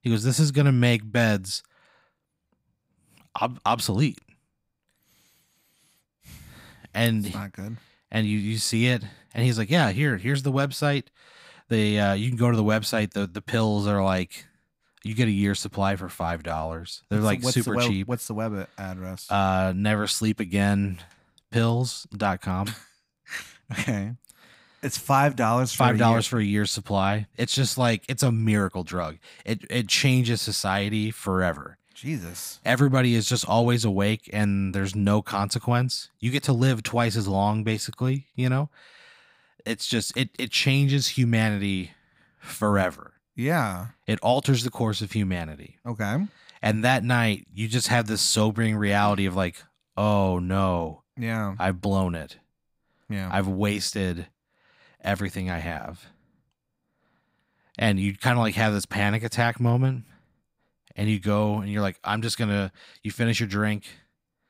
he goes this is gonna make beds ob- obsolete and it's not good, he, and you, you see it, and he's like, yeah, here, here's the website they, uh, you can go to the website the the pills are like you get a year's supply for five dollars. They're so like what's super the web, cheap. what's the web address uh never sleep again pills okay it's five dollars five dollars for a year's supply. It's just like it's a miracle drug it it changes society forever. Jesus. Everybody is just always awake and there's no consequence. You get to live twice as long basically, you know? It's just it it changes humanity forever. Yeah. It alters the course of humanity. Okay. And that night you just have this sobering reality of like, oh no. Yeah. I've blown it. Yeah. I've wasted everything I have. And you kind of like have this panic attack moment. And you go and you're like, I'm just gonna. You finish your drink,